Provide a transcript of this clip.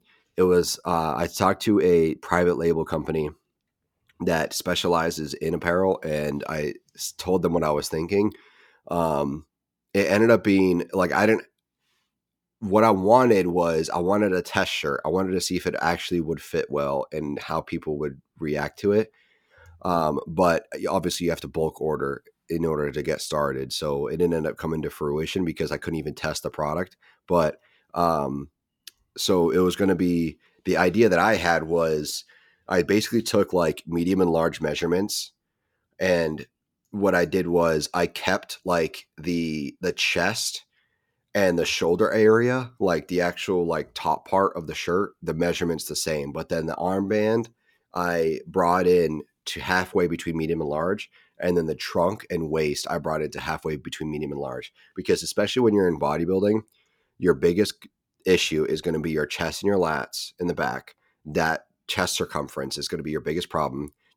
it was, uh, I talked to a private label company that specializes in apparel and I told them what I was thinking. Um, it ended up being like, I didn't, what I wanted was, I wanted a test shirt. I wanted to see if it actually would fit well and how people would react to it. Um, but obviously, you have to bulk order in order to get started. So it didn't end up coming to fruition because I couldn't even test the product. But, um, so it was going to be the idea that i had was i basically took like medium and large measurements and what i did was i kept like the the chest and the shoulder area like the actual like top part of the shirt the measurements the same but then the armband i brought in to halfway between medium and large and then the trunk and waist i brought it to halfway between medium and large because especially when you're in bodybuilding your biggest Issue is going to be your chest and your lats in the back. That chest circumference is going to be your biggest problem.